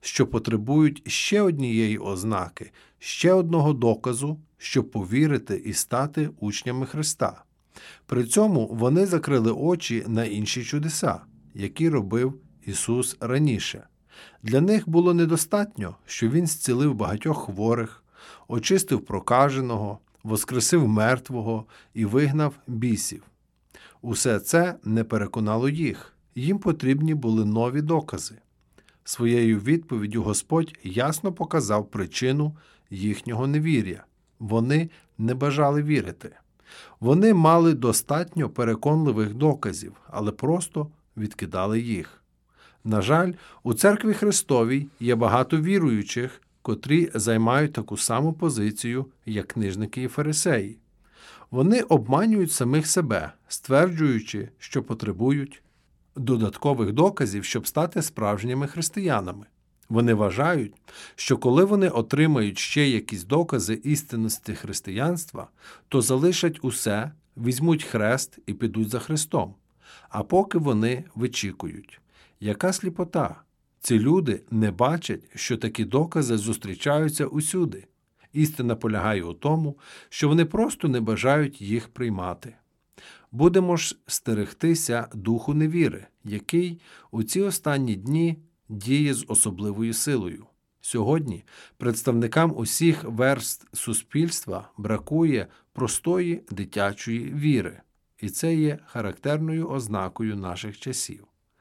що потребують ще однієї ознаки, ще одного доказу, щоб повірити і стати учнями Христа. При цьому вони закрили очі на інші чудеса, які робив Ісус раніше. Для них було недостатньо, що він зцілив багатьох хворих, очистив прокаженого, воскресив мертвого і вигнав бісів. Усе це не переконало їх, їм потрібні були нові докази. Своєю відповіддю Господь ясно показав причину їхнього невір'я вони не бажали вірити. Вони мали достатньо переконливих доказів, але просто відкидали їх. На жаль, у церкві Христовій є багато віруючих, котрі займають таку саму позицію, як книжники і фарисеї. Вони обманюють самих себе, стверджуючи, що потребують додаткових доказів, щоб стати справжніми християнами. Вони вважають, що коли вони отримають ще якісь докази істинності християнства, то залишать усе, візьмуть хрест і підуть за Христом, а поки вони вичікують. Яка сліпота? Ці люди не бачать, що такі докази зустрічаються усюди. Істина полягає у тому, що вони просто не бажають їх приймати. Будемо ж стерегтися духу невіри, який у ці останні дні діє з особливою силою. Сьогодні представникам усіх верст суспільства бракує простої дитячої віри, і це є характерною ознакою наших часів.